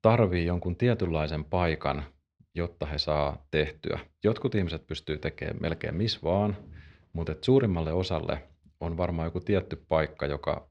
tarvii jonkun tietynlaisen paikan, jotta he saa tehtyä. Jotkut ihmiset pystyvät tekemään melkein missä vaan. Mutta suurimmalle osalle on varmaan joku tietty paikka, joka,